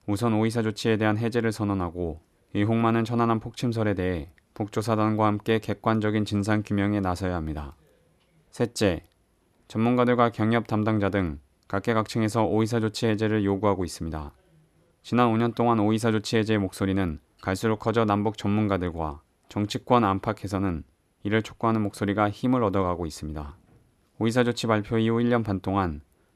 우선 오이사 조치에 대한 해제를 선언하고 이혹 많은 천안함 폭침설에 대해 북조사단과 함께 객관적인 진상 규명에 나서야 합니다. 셋째, 전문가들과 경협 담당자 등 각계각층에서 오이사 조치 해제를 요구하고 있습니다. 지난 5년 동안 오이사조치 해제의 목소리는 갈수록 커져 남북 전문가들과 정치권 안팎에서는 이를 촉구하는 목소리가 힘을 얻어가고 있습니다. 오이사조치 발표 이후 1년 반 동안